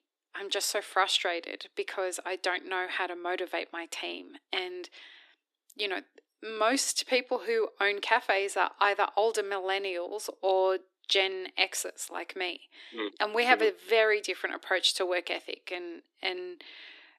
"I'm just so frustrated because I don't know how to motivate my team," and you know, most people who own cafes are either older millennials or Gen Xers like me, mm. and we have mm-hmm. a very different approach to work ethic and and.